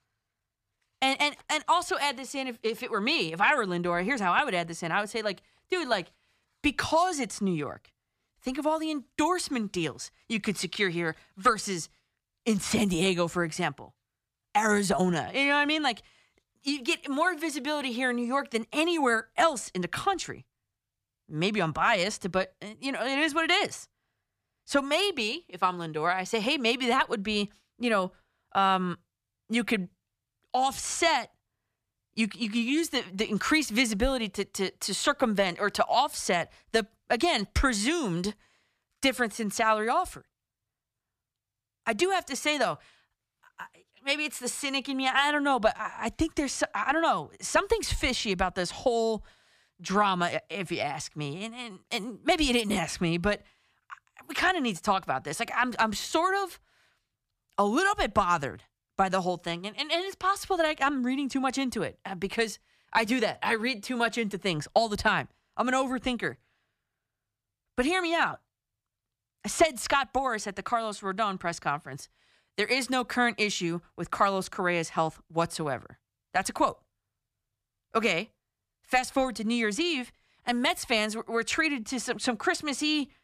and, and and also, add this in if, if it were me, if I were Lindora, here's how I would add this in. I would say, like, dude, like, because it's New York, think of all the endorsement deals you could secure here versus in San Diego, for example, Arizona. You know what I mean? Like, you get more visibility here in New York than anywhere else in the country. Maybe I'm biased, but, you know, it is what it is. So maybe if I'm Lindora, I say, hey, maybe that would be, you know, um, you could. Offset. You you can use the, the increased visibility to, to to circumvent or to offset the again presumed difference in salary offered. I do have to say though, maybe it's the cynic in me. I don't know, but I, I think there's I don't know something's fishy about this whole drama. If you ask me, and and, and maybe you didn't ask me, but we kind of need to talk about this. Like I'm I'm sort of a little bit bothered. By the whole thing. And, and, and it's possible that I, I'm reading too much into it because I do that. I read too much into things all the time. I'm an overthinker. But hear me out. I said, Scott Boris at the Carlos Rodon press conference, there is no current issue with Carlos Correa's health whatsoever. That's a quote. Okay. Fast forward to New Year's Eve, and Mets fans were, were treated to some, some Christmas